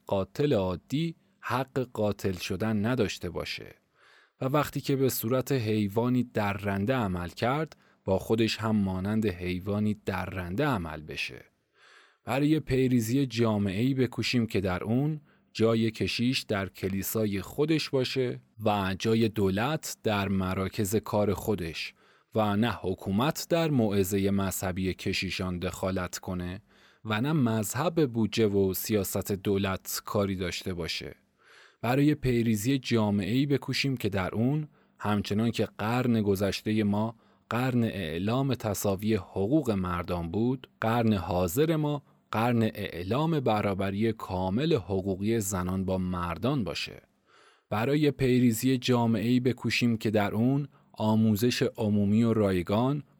قاتل عادی حق قاتل شدن نداشته باشه و وقتی که به صورت حیوانی در رنده عمل کرد با خودش هم مانند حیوانی در رنده عمل بشه برای پیریزی ای بکوشیم که در اون جای کشیش در کلیسای خودش باشه و جای دولت در مراکز کار خودش و نه حکومت در معزه مذهبی کشیشان دخالت کنه و نه مذهب بودجه و سیاست دولت کاری داشته باشه. برای پیریزی ای بکوشیم که در اون همچنان که قرن گذشته ما قرن اعلام تصاوی حقوق مردان بود قرن حاضر ما قرن اعلام برابری کامل حقوقی زنان با مردان باشه. برای پیریزی ای بکوشیم که در اون آموزش عمومی و رایگان